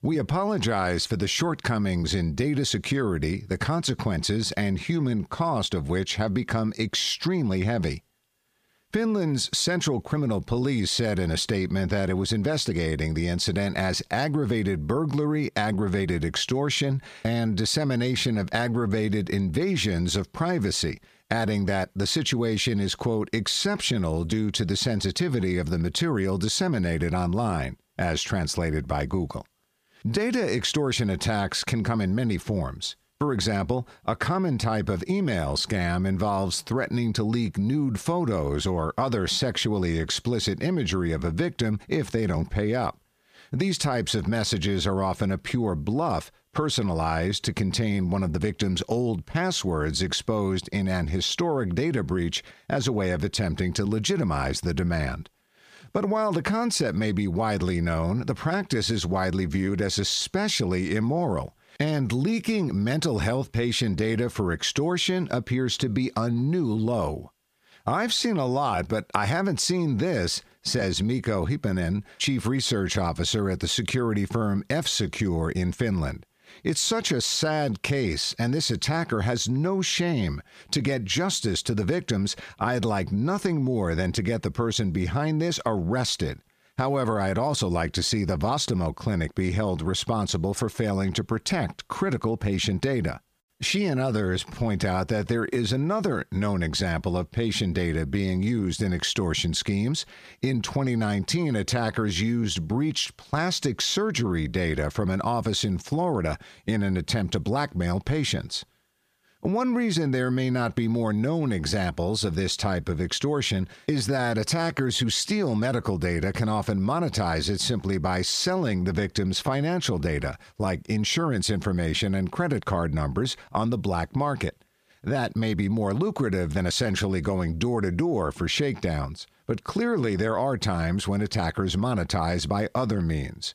We apologize for the shortcomings in data security, the consequences and human cost of which have become extremely heavy. Finland's Central Criminal Police said in a statement that it was investigating the incident as aggravated burglary, aggravated extortion, and dissemination of aggravated invasions of privacy, adding that the situation is, quote, exceptional due to the sensitivity of the material disseminated online, as translated by Google. Data extortion attacks can come in many forms. For example, a common type of email scam involves threatening to leak nude photos or other sexually explicit imagery of a victim if they don't pay up. These types of messages are often a pure bluff, personalized to contain one of the victim's old passwords exposed in an historic data breach as a way of attempting to legitimize the demand. But while the concept may be widely known, the practice is widely viewed as especially immoral. And leaking mental health patient data for extortion appears to be a new low. I've seen a lot, but I haven't seen this," says Miko Hipponen, chief research officer at the security firm F-Secure in Finland. "It's such a sad case and this attacker has no shame to get justice to the victims, I'd like nothing more than to get the person behind this arrested." However, I'd also like to see the Vostimo Clinic be held responsible for failing to protect critical patient data. She and others point out that there is another known example of patient data being used in extortion schemes. In 2019, attackers used breached plastic surgery data from an office in Florida in an attempt to blackmail patients. One reason there may not be more known examples of this type of extortion is that attackers who steal medical data can often monetize it simply by selling the victim's financial data, like insurance information and credit card numbers, on the black market. That may be more lucrative than essentially going door to door for shakedowns, but clearly there are times when attackers monetize by other means.